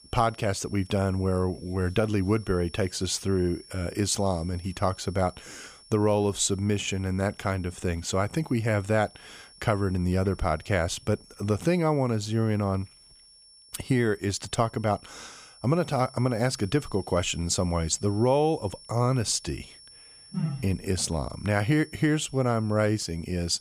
podcast that we've done where where Dudley Woodbury takes us through uh, Islam, and he talks about the role of submission and that kind of thing. So I think we have that covered in the other podcast, but the thing I want to zero in on here is to talk about I'm going to talk I'm going to ask a difficult question in some ways, the role of honesty mm-hmm. in Islam. Now here here's what I'm raising is